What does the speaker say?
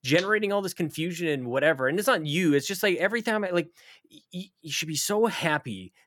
generating all this confusion and whatever and it's not you it's just like every time I, like you should be so happy